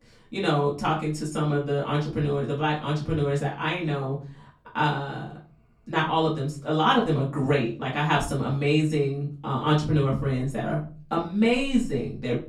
you know, talking to some of the entrepreneurs, the Black entrepreneurs that I know. Uh, not all of them. A lot of them are great. Like I have some amazing uh, entrepreneur friends that are amazing. Their